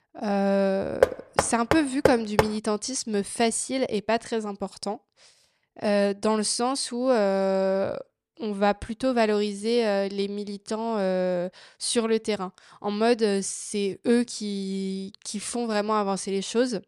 euh, C'est un peu vu comme du militantisme facile et pas très important, euh, dans le sens où... Euh, on va plutôt valoriser euh, les militants euh, sur le terrain, en mode euh, c'est eux qui, qui font vraiment avancer les choses